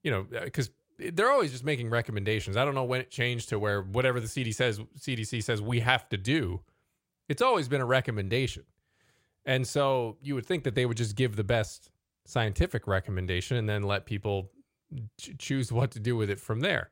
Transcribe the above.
you know cuz they're always just making recommendations i don't know when it changed to where whatever the CD says cdc says we have to do it's always been a recommendation and so you would think that they would just give the best scientific recommendation and then let people Choose what to do with it from there,